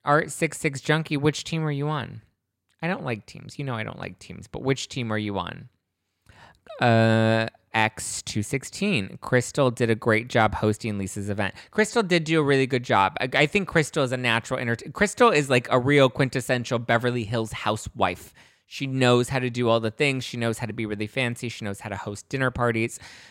Art66 Junkie, which team are you on? I don't like teams. You know, I don't like teams, but which team are you on? Uh, X216. Crystal did a great job hosting Lisa's event. Crystal did do a really good job. I, I think Crystal is a natural. Inter- Crystal is like a real quintessential Beverly Hills housewife. She knows how to do all the things. She knows how to be really fancy. She knows how to host dinner parties.